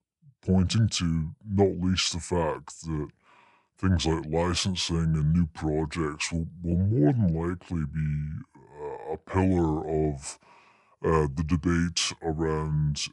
pointing to not least the fact that things like licensing and new projects will, will more than likely be uh, a pillar of uh, the debate around